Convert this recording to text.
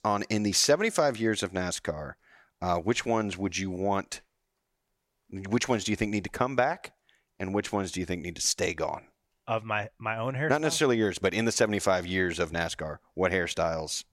on, in the seventy-five years of NASCAR, uh, which ones would you want? Which ones do you think need to come back, and which ones do you think need to stay gone? of my my own hair not styles? necessarily yours but in the 75 years of nascar what hairstyles